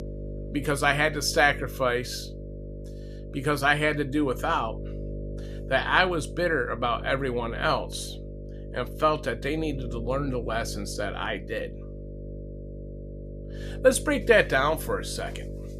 because I had to sacrifice, because I had to do without, that I was bitter about everyone else, and felt that they needed to learn the lessons that I did. Let's break that down for a second.